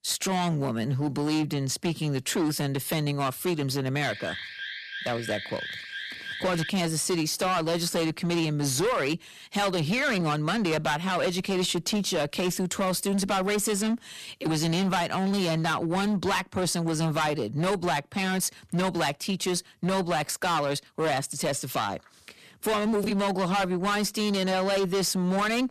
strong woman who believed in speaking the truth and defending our freedoms in America. That was that quote. According to Kansas City Star Legislative Committee in Missouri, held a hearing on Monday about how educators should teach K-12 students about racism. It was an invite only and not one black person was invited. No black parents, no black teachers, no black scholars were asked to testify. Former movie mogul Harvey Weinstein in L.A. this morning,